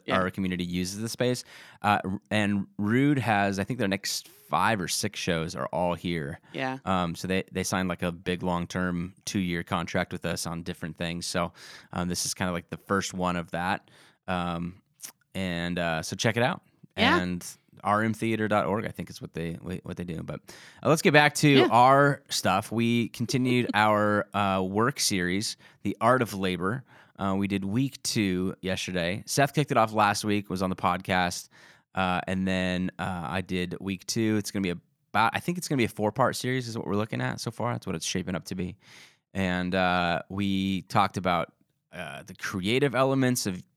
yeah. our community uses the space. Uh, and Rude has, I think, their next five or six shows are all here. Yeah. Um, so they they signed like a big long term two year contract with us on different things. So um, this is kind of like the first one of that. Um, and uh, so check it out. Yeah. And rmtheater.org, I think is what they what they do. But uh, let's get back to yeah. our stuff. We continued our uh, work series, the Art of Labor. Uh, we did week two yesterday. Seth kicked it off last week. Was on the podcast, uh, and then uh, I did week two. It's going to be about. I think it's going to be a four part series. Is what we're looking at so far. That's what it's shaping up to be. And uh, we talked about. Uh, the creative elements of